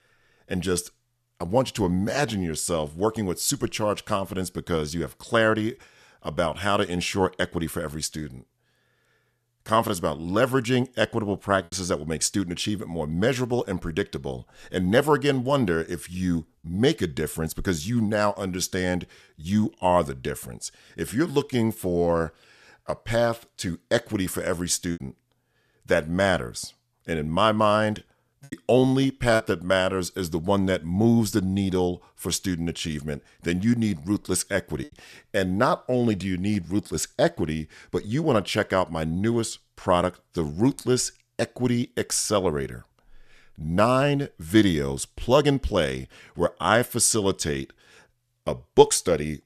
And just, I want you to imagine yourself working with supercharged confidence because you have clarity about how to ensure equity for every student. Confidence about leveraging equitable practices that will make student achievement more measurable and predictable. And never again wonder if you make a difference because you now understand you are the difference. If you're looking for a path to equity for every student that matters, and in my mind, the only path that matters is the one that moves the needle for student achievement. Then you need Ruthless Equity. And not only do you need Ruthless Equity, but you want to check out my newest product, the Ruthless Equity Accelerator. Nine videos, plug and play, where I facilitate a book study